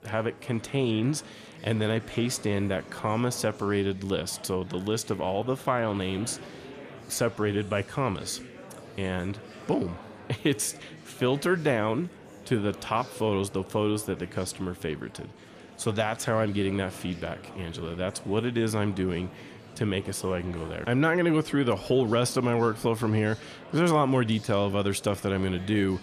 have it contains, and then I paste in that comma separated list. So the list of all the file names separated by commas. And boom, it's filtered down to the top photos, the photos that the customer favorited so that's how i'm getting that feedback angela that's what it is i'm doing to make it so i can go there i'm not going to go through the whole rest of my workflow from here because there's a lot more detail of other stuff that i'm going to do